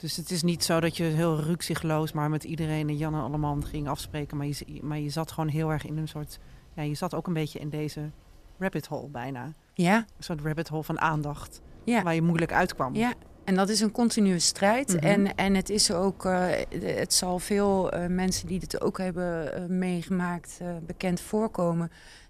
het is niet zo dat je heel rückzichtloos maar met iedereen en Jan en allemaal ging afspreken, maar je, maar je zat gewoon heel erg in een soort... Ja, je zat ook een beetje in deze rabbit hole bijna. Een ja. soort rabbit hole van aandacht. Ja. Waar je moeilijk uitkwam. Ja, en dat is een continue strijd. Mm-hmm. En, en het is ook, uh, het zal veel uh, mensen die dit ook hebben uh, meegemaakt uh, bekend voorkomen.